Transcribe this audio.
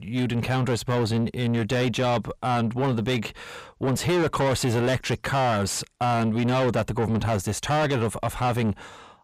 you'd encounter, I suppose, in, in your day job. And one of the big ones here, of course, is electric cars. And we know that the government has this target of, of having.